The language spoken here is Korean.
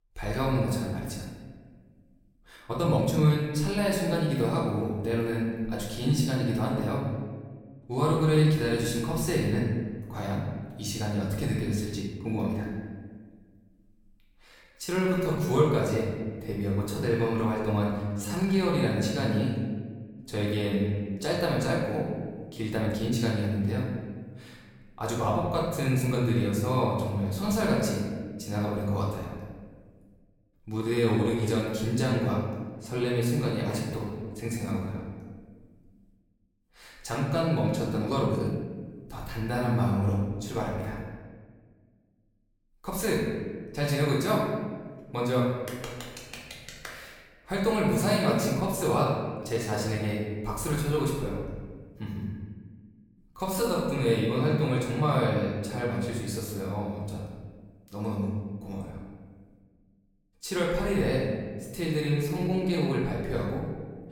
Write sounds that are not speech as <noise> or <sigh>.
밝아오는 것처럼 말이죠. 어떤 멈춤은 찰나의 순간이기도 하고 때로는 아주 긴 시간이기도 한데요. 우아로그를 기다려주신 컵스에게는 과연? 이 시간이 어떻게 느껴졌을지 궁금합니다. 7월부터 9월까지 데뷔하고 첫 앨범으로 활동한 3개월이라는 시간이 저에겐 짧다면 짧고 길다면 긴 시간이었는데요. 아주 마법 같은 순간들이어서 정말 손살같이 지나가 버린 것 같아요. 무대에 오르기 전 긴장과 설렘의 순간이 아직도 생생하고요. 잠깐 멈췄던 우아로그, 더 단단한 마음으로 출발합니다. 컵스, 잘 지내고 있죠? 먼저 활동을 무사히 마친 컵스와 제 자신에게 박수를 쳐주고 싶어요. c <laughs> u 컵스 덕분에 이번 활동을 정말 잘 마칠 수 있었어요. 어, 자, 너무너무 고마워요. 7월 8일에 스틸드림 성공 개곡을 발표하고